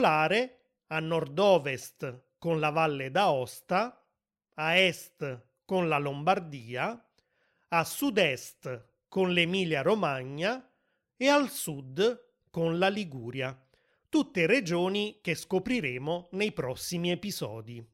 a nord-ovest con la Valle d'Aosta, a est con la Lombardia, a sud-est con l'Emilia Romagna e al sud con la Liguria, tutte regioni che scopriremo nei prossimi episodi.